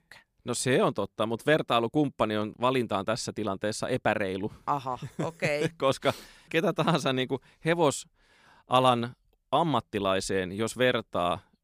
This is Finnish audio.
No se on totta, mutta vertailukumppani on valintaan tässä tilanteessa epäreilu. Aha, okei. Okay. Koska ketä tahansa niin hevosalan ammattilaiseen, jos vertaa